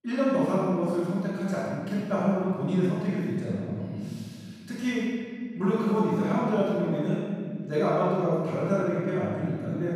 일년더 사는 것을 선택하지 않겠다 하는 거는 본인의 선택일 수 있잖아요 네. 특히 물론 그건 있어요 항암제 같은 경우에는 내가 안 맞더라도 다른 사람에게 피해를 안 주니까 근데